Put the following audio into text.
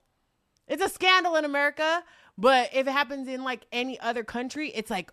It's a scandal in America. But if it happens in like any other country, it's like,